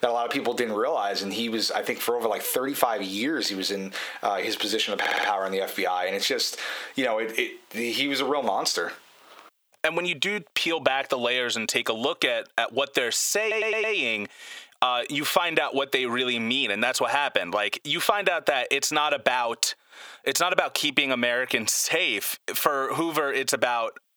that a lot of people didn't realize. And he was, I think, for over like thirty five years, he was in uh, his position of power in the FBI. And it's just, you know, it it he was a real monster. And when you do peel back the layers and take a look at at what they're saying, uh, you find out what they really mean, and that's what happened. Like you find out that it's not about. It's not about keeping Americans safe. For Hoover, it's about